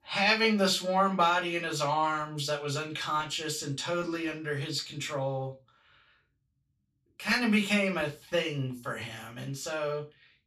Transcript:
having this warm body in his arms that was unconscious and totally under his control kind of became a thing for him. And so,